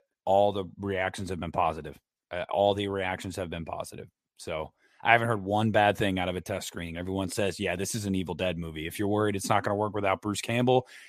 All the reactions have been positive. Uh, all the reactions have been positive. So. I haven't heard one bad thing out of a test screen. Everyone says, yeah, this is an Evil Dead movie. If you're worried it's not gonna work without Bruce Campbell,